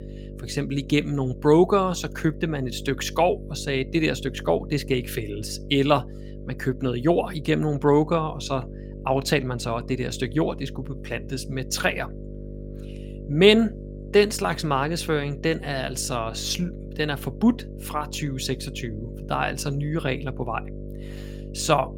for eksempel igennem nogle broker, så købte man et stykke skov og sagde, at det der stykke skov, det skal ikke fældes Eller man købte noget jord igennem nogle broker, og så aftalte man så, at det der stykke jord, det skulle beplantes med træer. Men den slags markedsføring, den er altså den er forbudt fra 2026, for der er altså nye regler på vej. Så